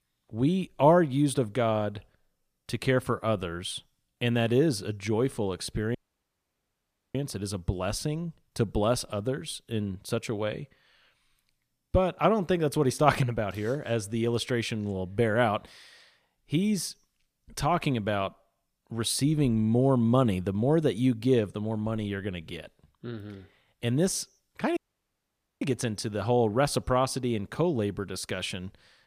We are used of God to care for others. And that is a joyful experience. It is a blessing to bless others in such a way. But I don't think that's what he's talking about here, as the illustration will bear out. He's talking about receiving more money. The more that you give, the more money you're going to get. Mm-hmm. And this kind of gets into the whole reciprocity and co labor discussion.